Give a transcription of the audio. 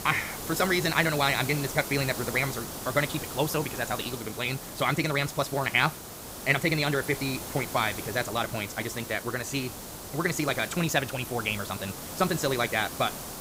I, for some reason, I don't know why I'm getting this gut feeling that the Rams are, are going to keep it close, though, because that's how the Eagles have been playing. So I'm taking the Rams plus four and a half, and I'm taking the under of 50.5 because that's a lot of points. I just think that we're going to see we're going to see like a 27-24 game or something something silly like that but